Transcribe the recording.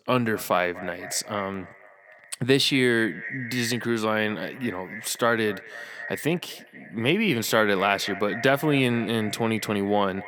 under five nights. Um, this year, Disney Cruise Line, you know, started. I think maybe even started last year, but definitely in in